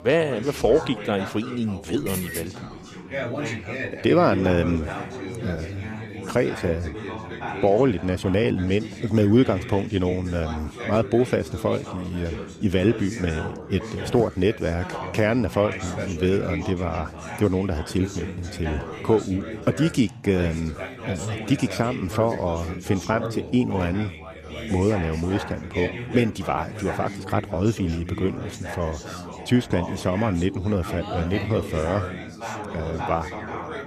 Hvad, hvad foregik der i foreningen Væderen i Valby? Ja, det var en øh, øh, kreds af... Borgerligt nationale mænd med udgangspunkt i nogle meget bofaste folk i, i Valby med et stort netværk. Kernen af folken i Væderen, det var, det var nogen, der havde tilknytning til KU. Og de gik, de gik sammen for at finde frem til en eller anden måde at lave modstand på. Men de var de var faktisk ret rådvillige i begyndelsen, for Tyskland i sommeren 1940 var